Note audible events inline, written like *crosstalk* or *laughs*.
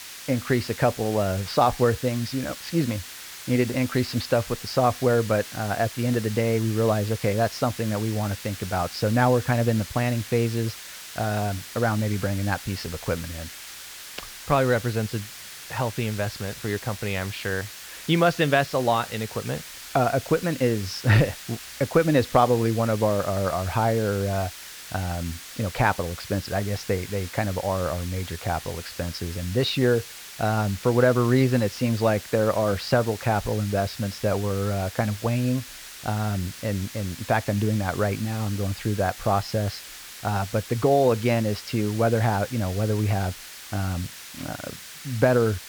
increase a couple uh, software things. You know, excuse me, needed to increase some stuff with the software. But uh, at the end of the day, we realized, okay, that's something that we want to think about. So now we're kind of in the planning phases uh, around maybe bringing that piece of equipment in. Probably represents a healthy investment for your company, I'm sure. You must invest a lot in equipment. Uh, equipment is *laughs* equipment is probably one of our our, our higher uh, um, you know capital expenses I guess they they kind of are our major capital expenses and this year um, for whatever reason it seems like there are several capital investments that we're uh, kind of weighing um, and, and in fact I'm doing that right now I'm going through that process uh, but the goal again is to whether have you know whether we have um, uh, better